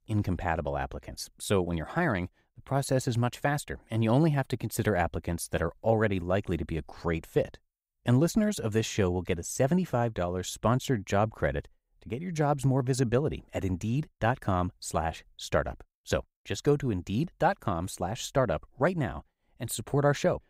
incompatible applicants. So when you're hiring, the process is much faster and you only have to consider applicants that are already likely to be a great fit. And listeners of this show will get a $75 sponsored job credit to get your jobs more visibility at Indeed.com slash startup. So just go to Indeed.com slash startup right now and support our show